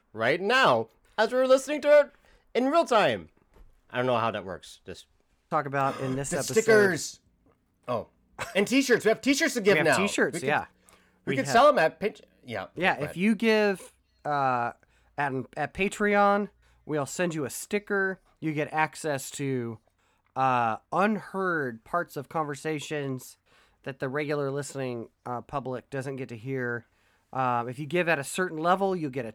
right now as we're listening to it in real time, I don't know how that works. Just talk about in this the episode stickers. Oh, and T-shirts. we have T-shirts to give we have now. T-shirts, we can, yeah. We, we have... can sell them at Patreon. Yeah. Yeah. yeah. If you give uh, at, at Patreon, we'll send you a sticker. You get access to uh, unheard parts of conversations that the regular listening uh, public doesn't get to hear. Uh, if you give at a certain level, you will get a